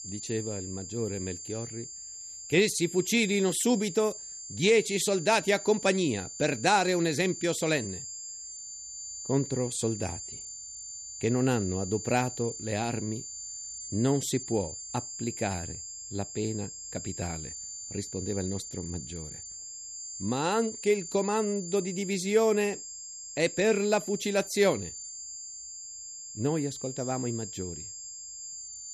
diceva il maggiore Melchiorri, che si fucilino subito dieci soldati a compagnia, per dare un esempio solenne. Contro soldati che non hanno adoperato le armi non si può applicare la pena capitale, rispondeva il nostro maggiore. Ma anche il comando di divisione è per la fucilazione. Noi ascoltavamo i maggiori.